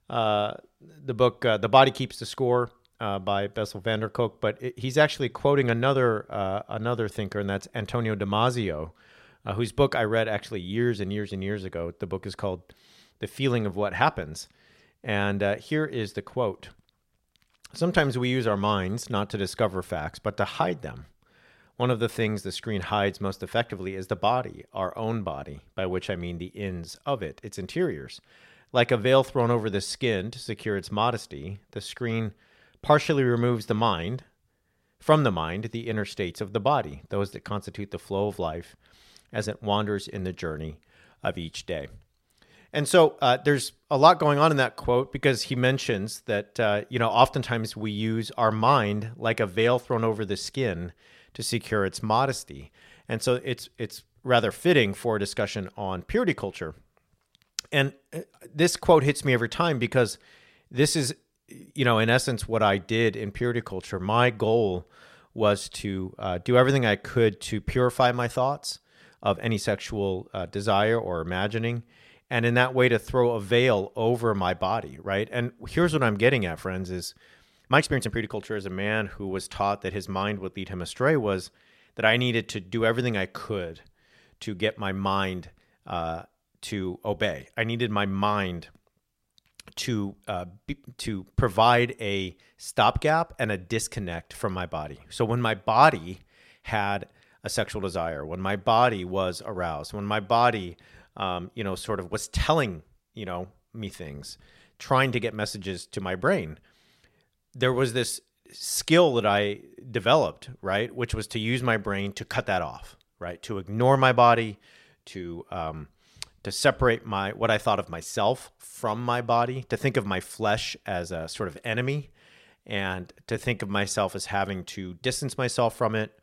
the book uh, "The Body Keeps the Score" uh, by Bessel van der Kolk, but it, he's actually quoting another uh, another thinker, and that's Antonio Damasio, uh, whose book I read actually years and years and years ago. The book is called "The Feeling of What Happens," and uh, here is the quote: Sometimes we use our minds not to discover facts, but to hide them one of the things the screen hides most effectively is the body our own body by which i mean the ends of it its interiors like a veil thrown over the skin to secure its modesty the screen partially removes the mind from the mind the inner states of the body those that constitute the flow of life as it wanders in the journey of each day and so uh, there's a lot going on in that quote because he mentions that uh, you know oftentimes we use our mind like a veil thrown over the skin to secure its modesty, and so it's it's rather fitting for a discussion on purity culture, and this quote hits me every time because this is, you know, in essence what I did in purity culture. My goal was to uh, do everything I could to purify my thoughts of any sexual uh, desire or imagining, and in that way to throw a veil over my body, right? And here's what I'm getting at, friends, is my experience in pre culture as a man who was taught that his mind would lead him astray was that i needed to do everything i could to get my mind uh, to obey i needed my mind to, uh, be- to provide a stopgap and a disconnect from my body so when my body had a sexual desire when my body was aroused when my body um, you know sort of was telling you know me things trying to get messages to my brain there was this skill that i developed right which was to use my brain to cut that off right to ignore my body to um, to separate my what i thought of myself from my body to think of my flesh as a sort of enemy and to think of myself as having to distance myself from it